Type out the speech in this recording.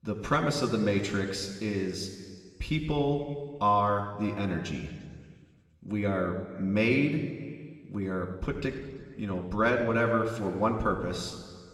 the premise of the matrix is people are the energy we are made we are put to you know bread whatever for one purpose